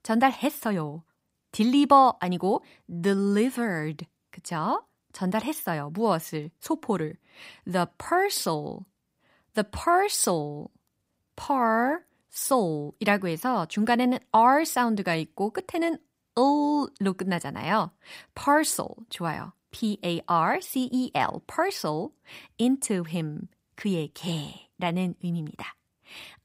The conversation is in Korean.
전달했어요. 딜리버 Deliver 아니고 delivered. 그쵸? 전달했어요. 무엇을, 소포를. The parcel, the parcel, parcel이라고 해서 중간에는 r 사운드가 있고 끝에는 l로 끝나잖아요. parcel, 좋아요. p-a-r-c-e-l, parcel. Into him, 그의 개, 라는 의미입니다.